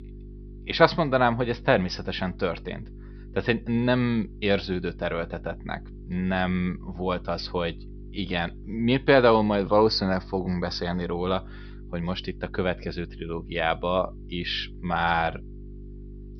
és azt mondanám, hogy ez természetesen történt. Tehát egy nem érződő terültetetnek. Nem volt az, hogy igen. Mi például majd valószínűleg fogunk beszélni róla, hogy most itt a következő trilógiába is már